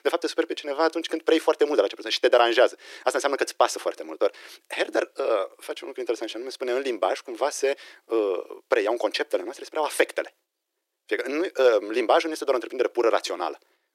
De fapt te supără pe cineva atunci când prei foarte mult de la acea persoană și te deranjează Asta înseamnă că îți pasă foarte mult Or, Herder uh, face un lucru interesant și anume spune: În limbaj, cumva, se uh, preiau în conceptele noastre spre afectele. Fie că nu, uh, limbajul nu este doar o întreprindere pură rațională.